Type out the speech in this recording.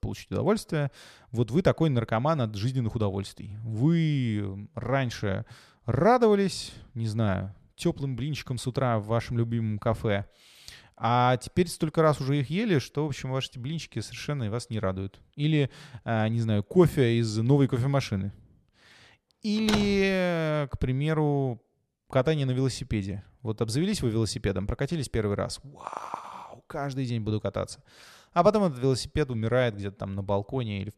получить удовольствие. Вот вы такой наркоман от жизненных удовольствий. Вы раньше радовались, не знаю, теплым блинчиком с утра в вашем любимом кафе, а теперь столько раз уже их ели, что, в общем, ваши блинчики совершенно вас не радуют. Или, не знаю, кофе из новой кофемашины. Или, к примеру, катание на велосипеде. Вот обзавелись вы велосипедом, прокатились первый раз. Вау, каждый день буду кататься. А потом этот велосипед умирает где-то там на балконе или в